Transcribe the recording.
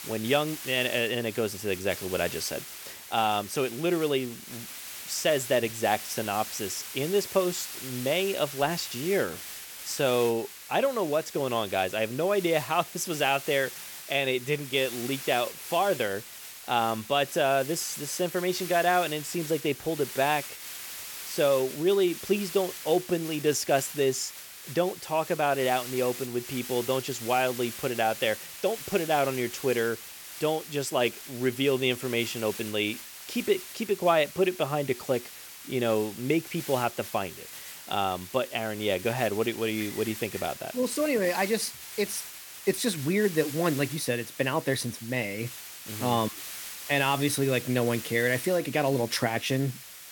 When young and and it goes into exactly what I just said, Um, so it literally says that exact synopsis in this post, May of last year. So I don't know what's going on, guys. I have no idea how this was out there and it didn't get leaked out farther. Um, But uh, this this information got out, and it seems like they pulled it back. So really, please don't openly discuss this don't talk about it out in the open with people don't just wildly put it out there don't put it out on your twitter don't just like reveal the information openly keep it keep it quiet put it behind a click you know make people have to find it um but Aaron yeah go ahead what do what do you what do you think about that well so anyway i just it's it's just weird that one like you said it's been out there since may mm-hmm. um and obviously like no one cared i feel like it got a little traction